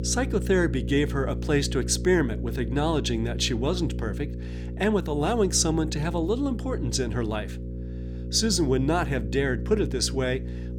Psychotherapy gave her a place to experiment with acknowledging that she wasn't perfect and with allowing someone to have a little importance in her life. Susan would not have dared put it this way,